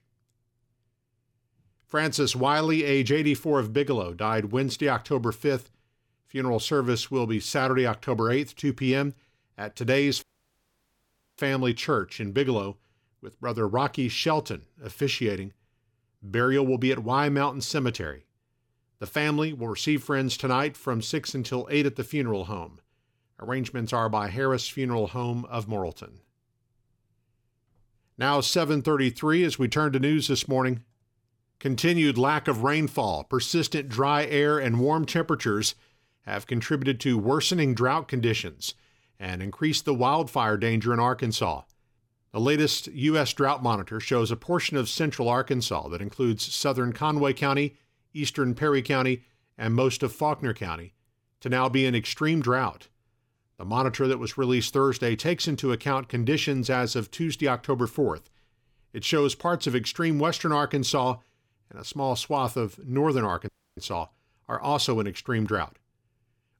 Francis Wiley, age 84 of Bigelow, died Wednesday, October 5th. Funeral service will be Saturday, October 8th, 2 p.m. at Today's Family Church in Bigelow with brother rocky shelton officiating burial will be at y mountain cemetery the family will receive friends tonight from six until eight at the funeral home arrangements are by harris funeral home of morrilton. now seven thirty three as we turn to news this morning continued lack of rainfall persistent dry air and warm temperatures have contributed to worsening drought conditions and increased the wildfire danger in arkansas. The latest U.S. drought monitor shows a portion of central Arkansas that includes southern Conway County, eastern Perry County, and most of Faulkner County to now be in extreme drought. The monitor that was released Thursday takes into account conditions as of Tuesday, October 4th. It shows parts of extreme western Arkansas and a small swath of northern Arkansas are also in extreme drought.